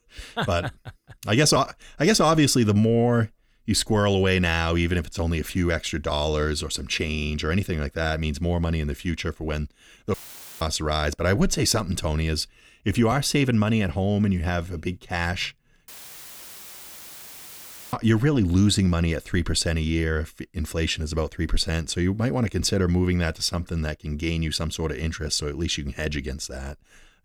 but I guess I guess obviously the more you squirrel away now even if it's only a few extra dollars or some change or anything like that it means more money in the future for when those costs arise but i would say something tony is if you are saving money at home and you have a big cash not you're really losing money at 3% a year if inflation is about 3% so you might want to consider moving that to something that can gain you some sort of interest so at least you can hedge against that